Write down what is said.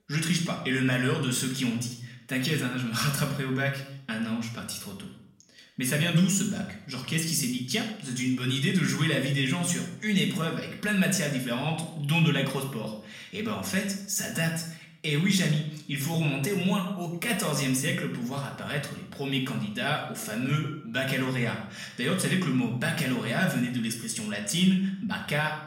je triche pas. Et le malheur de ceux qui ont dit. T'inquiète, hein, je me rattraperai au bac. Un ange parti trop tôt. Mais ça vient d'où ce bac Genre qu'est-ce qui s'est dit Tiens, c'est une bonne idée de jouer la vie des gens sur une épreuve avec plein de matières différentes, dont de l'agro-sport Eh ben en fait, ça date Et oui Jamy, il faut remonter au moins au XIVe siècle pour voir apparaître les premiers candidats au fameux baccalauréat. D'ailleurs, tu savais que le mot baccalauréat venait de l'expression latine